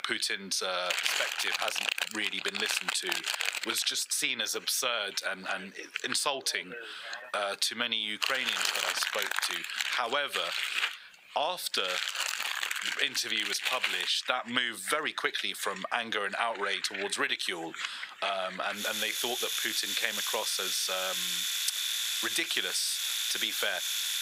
Putin's uh, perspective hasn't really been listened to was just seen as absurd and, and insulting uh, to many Ukrainians that I spoke to. However, after the interview was published, that moved very quickly from anger and outrage towards ridicule. Um, and, and they thought that Putin came across as um, ridiculous, to be fair.